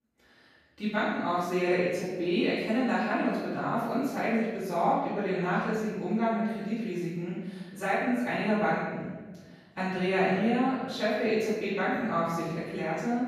Die Bankenaufseher der EZB erkennen da Handlungsbedarf und zeigen sich besorgt über den nachlässigen Umgang mit Kreditrisiken seitens einiger Banken. Andrea Enria, Chef der EZB Bankenaufsicht, erklärte,